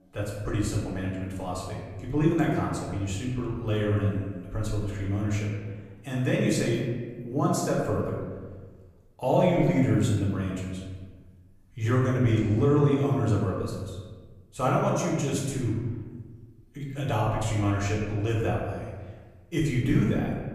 that's pretty simple management philosophy. If you believe in that concept and you super layer in the principles of extreme ownership, and then you say one step further, all you leaders in the branches, you're going to be literally owners of our business. So I don't want you just to adopt extreme ownership, live that way. If you do that